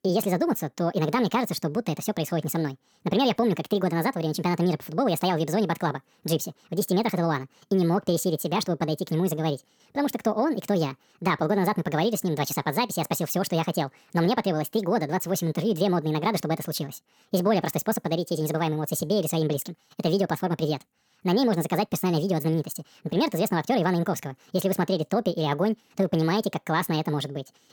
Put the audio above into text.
И если задуматься, то иногда мне кажется, что будто это все происходит не со мной. Например, я помню, как три года назад во время чемпионата мира по футболу я стоял в вип-зоне бат-клаба. Джипси, в 10 метрах от Луана, и не мог пересилить себя, чтобы подойти к нему и заговорить. Потому что кто он и кто я? Да, полгода назад мы поговорили с ним, 2 часа под запись, я спросил все, что я хотел. Но мне потребовалось 3 года, 28 интервью и 2 модные награды, чтобы это случилось. Есть более простой способ подарить эти незабываемые эмоции себе или своим близким. Это видеоплатформа ⁇ Привет ⁇ на ней можно заказать персональное видео от знаменитости. Например, от известного актера Ивана Янковского. Если вы смотрели «Топи» или «Огонь», то вы понимаете, как классно это может быть.